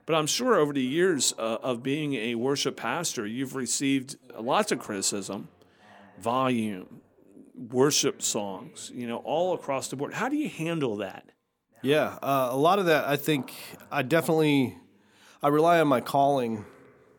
but I'm sure over the years uh, of being a worship pastor you've received lots of criticism volume worship songs you know all across the board how do you handle that yeah uh, a lot of that I think I definitely I rely on my calling